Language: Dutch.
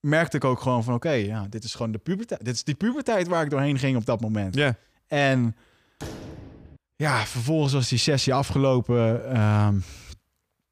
Merkte ik ook gewoon van oké, okay, ja, dit is gewoon de puberteit. Dit is die puberteit waar ik doorheen ging op dat moment. Ja, yeah. en ja, vervolgens was die sessie afgelopen. Um,